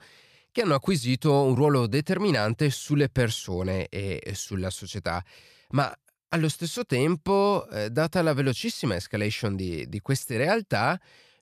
che hanno acquisito un ruolo determinante sulle persone e, e sulla società, ma allo stesso tempo, data la velocissima escalation di, di queste realtà.